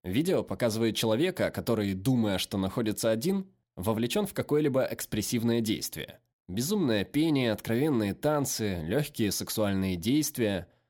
Видео показывает человека, который, думая, что находится один, вовлечен в какое-либо экспрессивное действие. Безумное пение, откровенные танцы, легкие сексуальные действия,